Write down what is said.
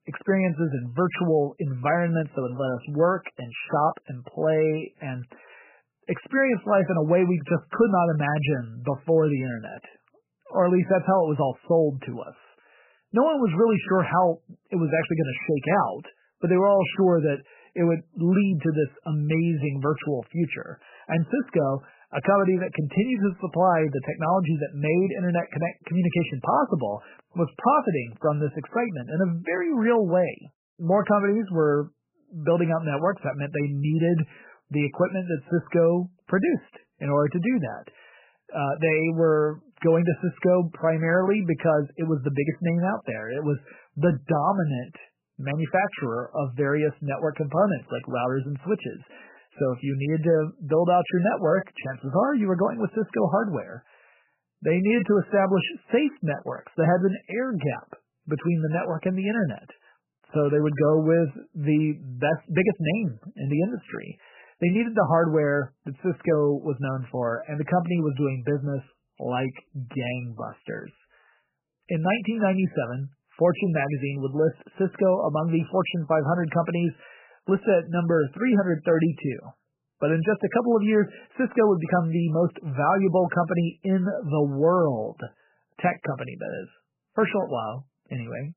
experiences in virtual environments that would let us work and shop and play and experience life in a way we just could not imagine before the internet. Or at least that's how it was all sold to us no one was really sure how it was actually going to shake out but they were all sure that it would lead to this amazing virtual future and cisco a company that continued to supply the technology that made internet communication possible was profiting from this excitement in a very real way more companies were building out networks that meant they needed the equipment that cisco produced in order to do that uh, they were going to cisco primarily because it was the biggest name out there it was the dominant manufacturer of various network components like routers and switches so if you needed to build out your network chances are you were going with cisco hardware they needed to establish safe networks that had an air gap between the network and the internet so they would go with the best biggest name in the industry they needed the hardware that cisco was known for and the company was doing business Like gangbusters. In 1997, Fortune magazine would list Cisco among the Fortune 500 companies, listed at number 332. But in just a couple of years, Cisco would become the most valuable company in the world. Tech company, that is. For a short while, anyway. In